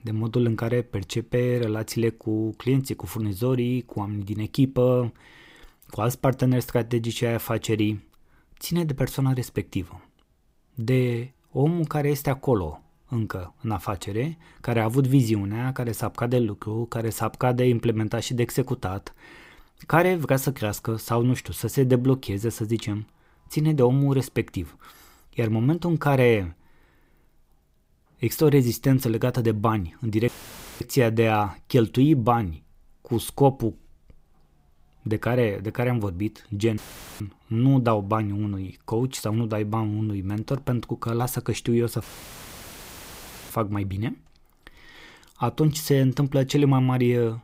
de modul în care percepe relațiile cu clienții, cu furnizorii, cu oamenii din echipă, cu alți parteneri strategici ai afacerii. Ține de persoana respectivă, de omul care este acolo încă în afacere, care a avut viziunea, care s-a apucat de lucru, care s-a apucat de implementat și de executat, care vrea să crească sau, nu știu, să se deblocheze, să zicem, ține de omul respectiv. Iar momentul în care Există o rezistență legată de bani în direcția de a cheltui bani cu scopul de care, de care am vorbit, gen nu dau bani unui coach sau nu dai bani unui mentor pentru că lasă că știu eu să fac mai bine. Atunci se întâmplă cele mai mari